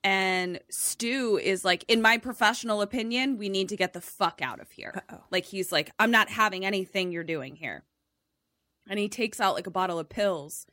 And Stu is like, in my professional opinion, we need to get the fuck out of here. Uh-oh. Like he's like, I'm not having anything you're doing here. And he takes out like a bottle of pills.